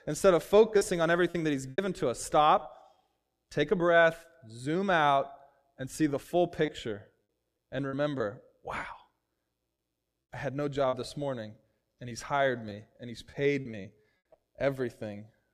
instead of focusing on everything that He's given to us. Stop, take a breath, zoom out, and see the full picture and remember wow, I had no job this morning and He's hired me and He's paid me everything